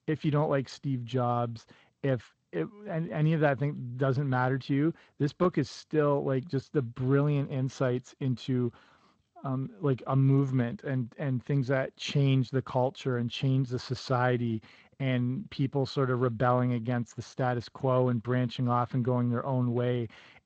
if you don't like steve jobs if it, and any of that thing doesn't matter to you this book is still like just the brilliant insights into um, like a movement and and things that change the culture and change the society and people sort of rebelling against the status quo and branching off and going their own way